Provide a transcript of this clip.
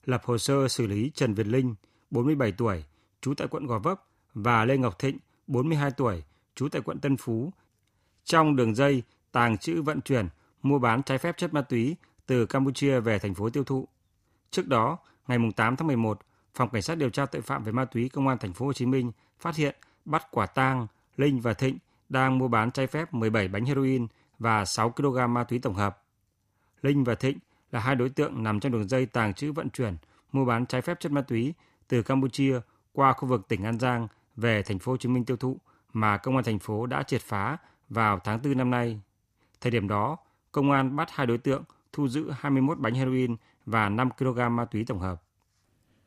lập hồ sơ xử lý Trần Việt Linh, 47 tuổi, trú tại quận Gò Vấp và Lê Ngọc Thịnh, 42 tuổi, trú tại quận Tân Phú, trong đường dây tàng trữ vận chuyển mua bán trái phép chất ma túy từ Campuchia về thành phố tiêu thụ. Trước đó, ngày mùng 8 tháng 11, phòng cảnh sát điều tra tội phạm về ma túy công an thành phố Hồ Chí Minh phát hiện bắt quả tang Linh và Thịnh đang mua bán trái phép 17 bánh heroin và 6 kg ma túy tổng hợp. Linh và Thịnh là hai đối tượng nằm trong đường dây tàng trữ vận chuyển mua bán trái phép chất ma túy từ Campuchia qua khu vực tỉnh An Giang. Về thành phố Hồ Chí Minh tiêu thụ mà công an thành phố đã triệt phá vào tháng 4 năm nay. Thời điểm đó, công an bắt hai đối tượng thu giữ 21 bánh heroin và 5 kg ma túy tổng hợp.